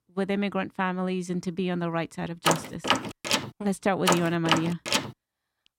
with immigrant families and to be on the right side of justice let's start with you ana maria